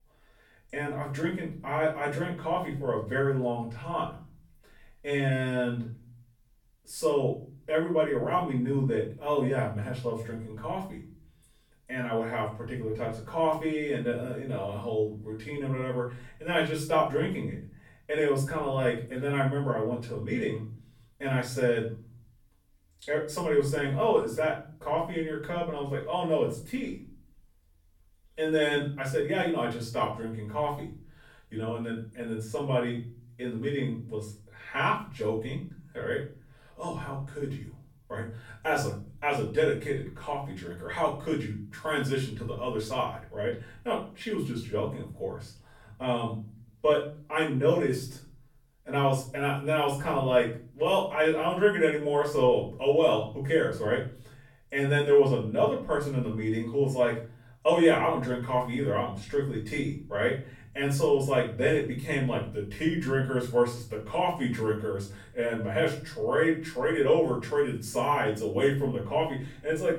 and i've drinking i i drank coffee for a very long time and so Everybody around me knew that oh yeah, Mahesh loves drinking coffee. And I would have particular types of coffee and uh, you know, a whole routine and whatever. And then I just stopped drinking it. And it was kind of like and then I remember I went to a meeting and I said somebody was saying, "Oh, is that coffee in your cup?" and I was like, "Oh no, it's tea." And then I said, "Yeah, you know, I just stopped drinking coffee." You know, and then and then somebody in the meeting was half joking, right? Oh, how could you right as a as a dedicated coffee drinker, how could you transition to the other side right? now she was just joking, of course, um, but I noticed, and i was and i and then I was kind of like well i I don't drink it anymore, so oh well, who cares right and then there was another person in the meeting who was like. Oh yeah, I don't drink coffee either. I'm strictly tea, right? And so it was like then it became like the tea drinkers versus the coffee drinkers. And Mahesh trade traded over, traded sides away from the coffee. And it's